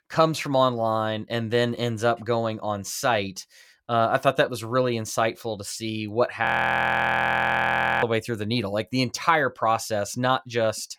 comes from online and then ends up going on site. Uh, I thought that was really insightful to see what happens. the way through the needle, like the entire process, not just